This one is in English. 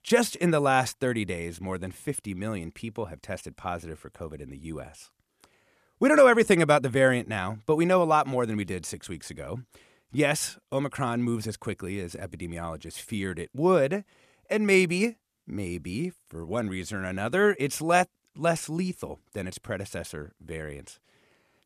Just in the last 30 days, more than 50 million people have tested positive for COVID in the US. We don't know everything about the variant now, but we know a lot more than we did six weeks ago. Yes, Omicron moves as quickly as epidemiologists feared it would, and maybe, maybe, for one reason or another, it's le- less lethal than its predecessor variants.